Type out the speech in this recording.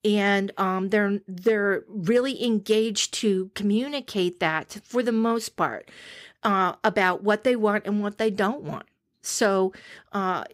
and um, they're, they're really engaged to communicate that for the most part, uh, about what they want and what they don't want. So uh,